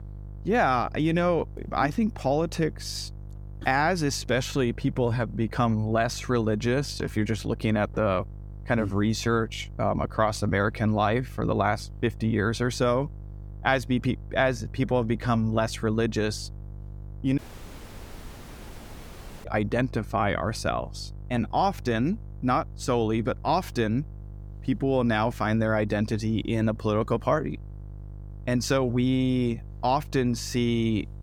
Yeah, you know, I think politics, as especially people have become less religious, if you're just looking at the Kind of research um, across American life for the last 50 years or so, as, be pe- as people have become less religious, you know, identify ourselves. And often, not solely, but often, people will now find their identity in a political party. And so we often see